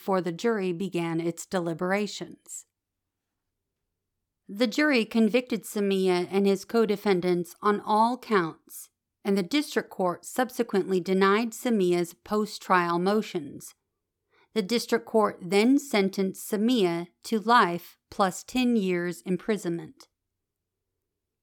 the jury began its deliberations. The jury convicted Samia and his co defendants on all counts, and the district court subsequently denied Samia's post trial motions. The district court then sentenced Samia to life plus 10 years' imprisonment.